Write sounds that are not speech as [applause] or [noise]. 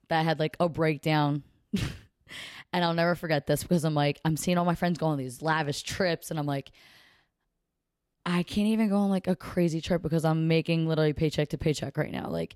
that i had like a breakdown [laughs] And I'll never forget this because I'm like, I'm seeing all my friends go on these lavish trips, and I'm like, I can't even go on like a crazy trip because I'm making literally paycheck to paycheck right now. Like,